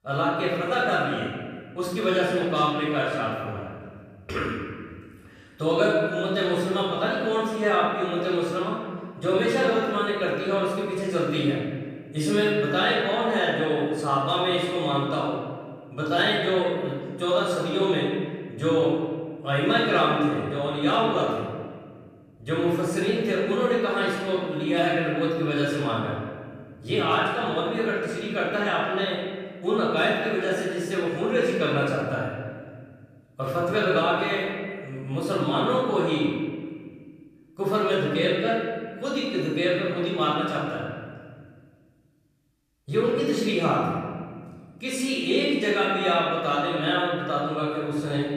علاقے فتح کر لیے اس کی وجہ سے مقابلے کا ارشاد فرمایا تو اگر امت مسلمہ پتہ نہیں کون سی ہے آپ کی امت مسلمہ جو ہمیشہ غلط معنی کرتی ہے اور اس کے پیچھے چلتی ہے اس میں بتائیں کون ہے جو صحابہ میں اس کو مانتا ہو بتائیں جو چودہ صدیوں میں جو آئمہ اکرام تھے جو اولیاء اللہ تھے جو مفسرین تھے انہوں نے کہاں اس کو لیا ہے کہ نبوت کی وجہ سے مانگا ہے یہ آج کا مولوی اگر تشریح کرتا ہے اپنے ان عقائد کی وجہ سے جس سے وہ خون ریزی کرنا چاہتا ہے اور فتوے لگا کے مسلمانوں کو ہی کفر میں دھکیل کر خود ہی دھکیل کر خود ہی مارنا چاہتا ہے یہ ان کی تشریحات ہیں کسی ایک جگہ بھی آپ بتا دیں میں بتا دوں گا کہ اس نے